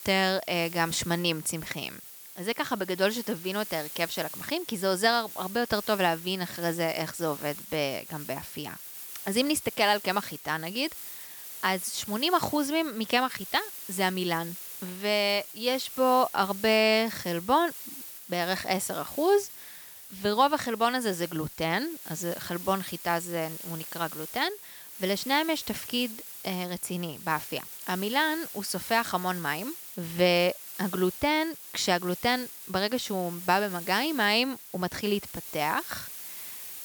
גם שמנים צמחיים. אז זה ככה בגדול שתבינו את ההרכב של הקמחים, כי זה עוזר הרבה יותר טוב להבין אחרי זה איך זה עובד גם באפייה. אז אם נסתכל על קמח חיטה נגיד, אז 80% מקמח חיטה זה המילן, ויש בו הרבה חלבון, בערך 10%, ורוב החלבון הזה זה גלוטן, אז חלבון חיטה זה, הוא נקרא גלוטן, ולשניהם יש תפקיד רציני באפייה. המילן הוא סופח המון מים, והגלוטן, כשהגלוטן, ברגע שהוא בא במגע עם מים, הוא מתחיל להתפתח.